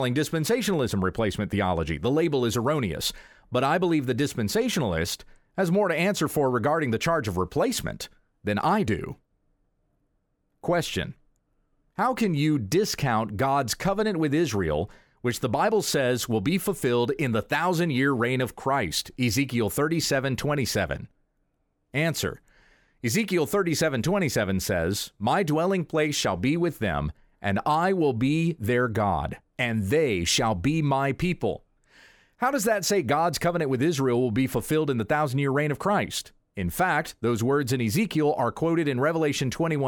dispensationalism replacement theology. The label is erroneous. But I believe the dispensationalist has more to answer for regarding the charge of replacement than I do. Question How can you discount God's covenant with Israel? Which the Bible says will be fulfilled in the thousand-year reign of Christ, Ezekiel thirty-seven twenty-seven. Answer, Ezekiel thirty-seven twenty-seven says, "My dwelling place shall be with them, and I will be their God, and they shall be my people." How does that say God's covenant with Israel will be fulfilled in the thousand-year reign of Christ? In fact, those words in Ezekiel are quoted in Revelation